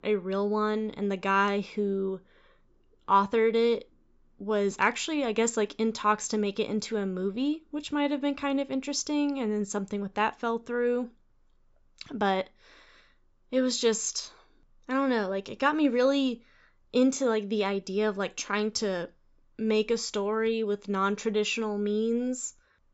a real one and the guy who authored it was actually i guess like in talks to make it into a movie which might have been kind of interesting and then something with that fell through but it was just i don't know like it got me really into like the idea of like trying to make a story with non-traditional means